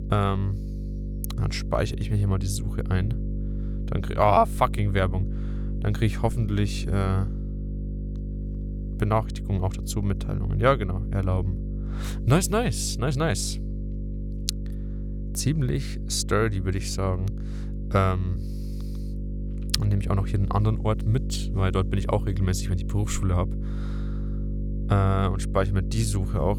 Ähm, dann speichere ich mir hier mal diese Suche ein. Dann kriege ich... Oh, ah, fucking Werbung. Dann kriege ich hoffentlich äh, Benachrichtigungen auch dazu. Mitteilungen. Ja, genau. Erlauben. Nice, nice, nice, nice. Ziemlich sturdy, würde ich sagen. Ähm, dann nehme ich auch noch hier einen anderen Ort mit, weil dort bin ich auch regelmäßig, wenn ich Berufsschule habe. Äh, und speichere mir die Suche